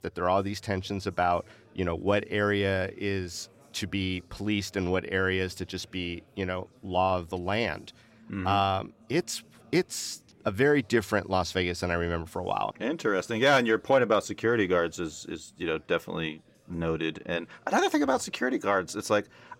That there are all these tensions about you know what area is to be policed and what areas is to just be you know law of the land. Mm-hmm. Uh, it's it's a very different Las Vegas than I remember for a while. Interesting. Yeah, and your point about security guards is is, you know, definitely noted. And another thing about security guards, it's like